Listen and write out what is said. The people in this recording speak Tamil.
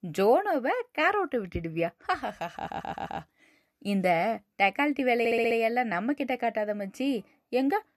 ஜோனோவை கார் விட்டு விட்டுடுவியா ஹா இந்த டெக்கால்டி வேலையெல்லாம் நம்ம கிட்ட காட்டாத மச்சி எங்க